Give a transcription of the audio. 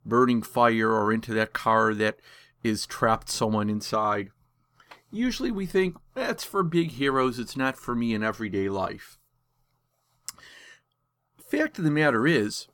burning fire or into that car that is trapped someone inside. Usually we think that's for big heroes, it's not for me in everyday life. Fact of the matter is